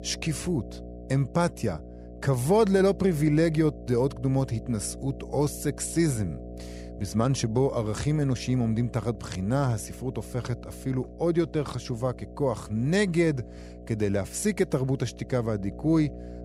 שקיפות, אמפתיה, כבוד ללא פריבילגיות, דעות קדומות, התנשאות או סקסיזם. בזמן שבו ערכים אנושיים עומדים תחת בחינה, הספרות הופכת אפילו עוד יותר חשובה ככוח נגד כדי להפסיק את תרבות השתיקה והדיכוי.